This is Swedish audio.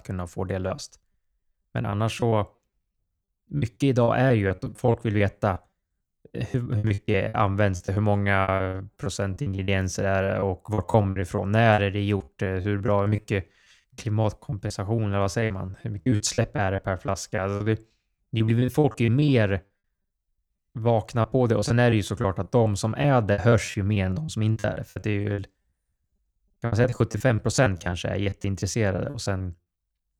kunna få det löst. Men annars så. Mycket idag är ju att folk vill veta hur, hur mycket används det? Hur många procent ingredienser är det och var kommer det ifrån? När är det gjort? Hur bra är mycket klimatkompensation? Eller vad säger man? Hur mycket utsläpp är det per flaska? Alltså det, det blir Folk är ju mer vakna på det och sen är det ju såklart att de som är det hörs ju mer än de som inte är det för att det är ju kan man säga att 75 procent kanske är jätteintresserade och sen